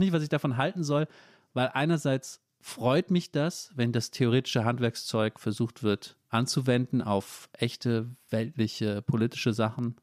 nicht, was ich davon halten soll, weil einerseits freut mich das, wenn das theoretische Handwerkszeug versucht wird anzuwenden auf echte, weltliche, politische Sachen.